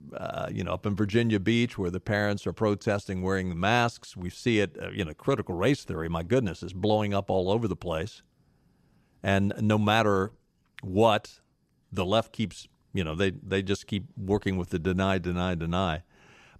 Uh, you know, up in Virginia Beach, where the parents are protesting wearing the masks, we see it. Uh, you know, critical race theory. My goodness, is blowing up all over the place. And no matter what, the left keeps. You know, they they just keep working with the deny, deny, deny.